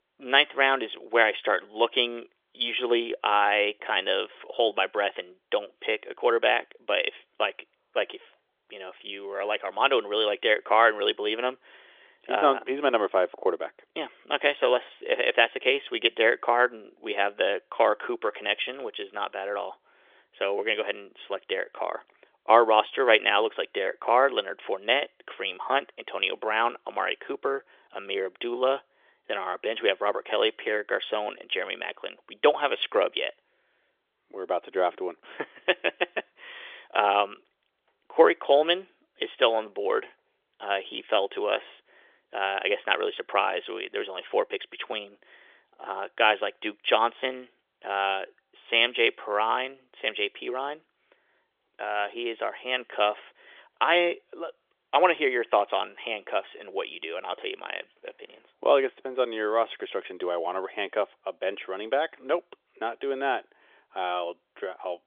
ninth round is where I start looking. Usually, I kind of hold my breath and don't pick a quarterback. But if like like if you know if you were like Armando and really like Derek Carr and really believe in him, he's, not, uh, he's my number five quarterback. Yeah. Okay. So let's if, if that's the case, we get Derek Carr and we have the Carr Cooper connection, which is not bad at all. So we're gonna go ahead and select Derek Carr. Our roster right now looks like Derek Carr, Leonard Fournette, Kareem Hunt, Antonio Brown, Amari Cooper, Amir Abdullah. Then on our bench we have Robert Kelly, Pierre Garcon, and Jeremy Macklin. We don't have a scrub yet. We're about to draft one. um, Corey Coleman is still on the board. Uh, he fell to us. Uh, I guess not really surprised. We, there was only four picks between uh, guys like Duke Johnson, uh, Sam J. Perrine, Sam J. Perrine. Uh He is our handcuff. I. Look, I want to hear your thoughts on handcuffs and what you do and I'll tell you my opinions. Well, I guess it depends on your roster construction. Do I want to handcuff a bench running back? Nope, not doing that. I'll